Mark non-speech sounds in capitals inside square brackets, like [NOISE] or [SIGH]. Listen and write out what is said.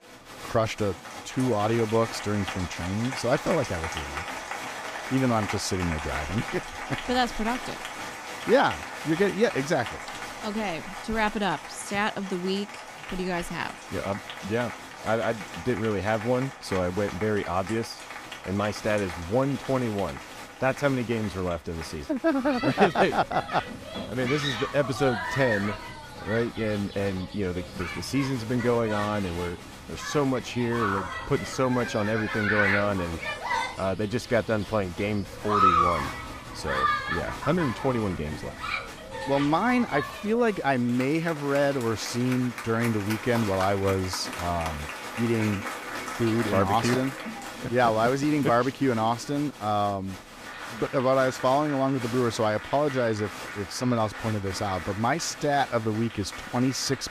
crushed a, two audiobooks during spring training so i felt like i was reading even though i'm just sitting there driving [LAUGHS] but that's productive yeah you're getting yeah exactly okay to wrap it up stat of the week what do you guys have yeah, um, yeah I, I didn't really have one so i went very obvious and my stat is 121 that's how many games are left in the season [LAUGHS] really? i mean this is the episode 10 right? And, and, you know, the, the season's been going on and we're, there's so much here and we're putting so much on everything going on and, uh, they just got done playing game 41. So yeah, 121 games left. Well, mine, I feel like I may have read or seen during the weekend while I was, um, eating food in barbecue. Austin. [LAUGHS] yeah. Well, I was eating barbecue in Austin. Um, but, but I was following along with the brewer. So I apologize if, if someone else pointed this out, but my stat of the week is twenty six